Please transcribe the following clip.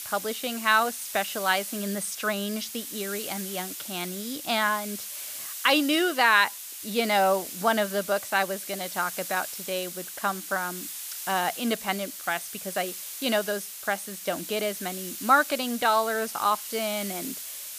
publishing house specializing in the strange, the eerie, and the uncanny. And I knew that, you know, one of the books I was going to talk about today would come from. Uh, independent press because I, you know, those presses don't get as many marketing dollars often, and